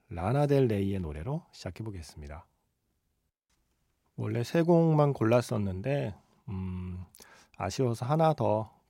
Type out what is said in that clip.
라나 델 레이의 노래로 시작해 보겠습니다. 원래 세 곡만 골랐었는데 음, 아쉬워서 하나 더